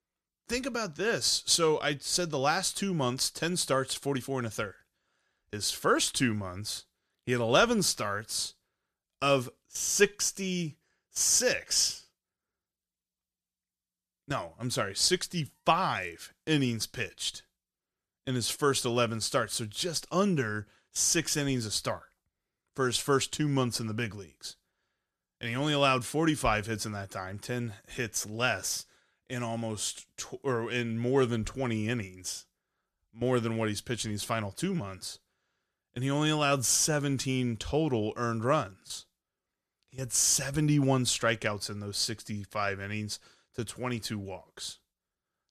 Think about this. So I said the last two months 10 starts, 44 and a third. His first two months, he had 11 starts of 66. No, I'm sorry, 65 innings pitched in his first 11 starts. So just under six innings a start for his first two months in the big leagues. And he only allowed 45 hits in that time, 10 hits less in almost, tw- or in more than 20 innings, more than what he's pitching his final two months. And he only allowed 17 total earned runs. He had 71 strikeouts in those 65 innings to 22 walks.